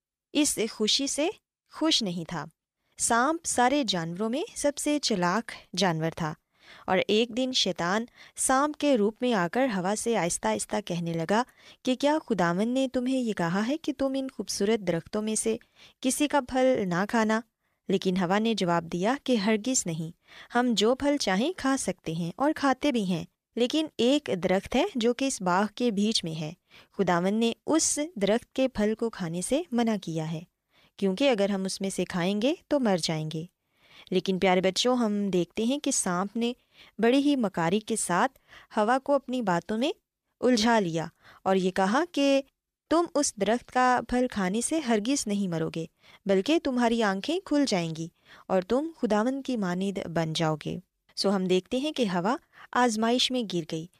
اس خوشی سے خوش نہیں تھا سانپ سارے جانوروں میں سب سے چلاک جانور تھا اور ایک دن شیطان سانپ کے روپ میں آ کر ہوا سے آہستہ آہستہ کہنے لگا کہ کیا خداون نے تمہیں یہ کہا ہے کہ تم ان خوبصورت درختوں میں سے کسی کا پھل نہ کھانا لیکن ہوا نے جواب دیا کہ ہرگز نہیں ہم جو پھل چاہیں کھا سکتے ہیں اور کھاتے بھی ہیں لیکن ایک درخت ہے جو کہ اس باغ کے بیچ میں ہے خداون نے اس درخت کے پھل کو کھانے سے منع کیا ہے کیونکہ اگر ہم اس میں سے کھائیں گے تو مر جائیں گے لیکن پیارے بچوں ہم دیکھتے ہیں کہ سانپ نے بڑی ہی مکاری کے ساتھ ہوا کو اپنی باتوں میں الجھا لیا اور یہ کہا کہ تم اس درخت کا پھل کھانے سے ہرگز نہیں مروگے بلکہ تمہاری آنکھیں کھل جائیں گی اور تم خداون کی ماند بن جاؤ گے سو so ہم دیکھتے ہیں کہ ہوا آزمائش میں گر گئی